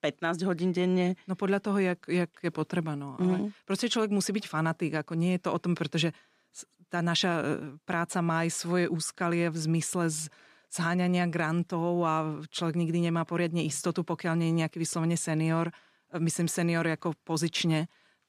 15 hodín denne. No podľa toho, jak, jak je potreba. No. Hmm. Proste človek musí byť fanatik, nie je to o tom, pretože tá naša práca má aj svoje úskalie v zmysle... Z cáňania grantov a človek nikdy nemá poriadne istotu, pokiaľ nie je nejaký vyslovene senior, myslím senior ako pozične,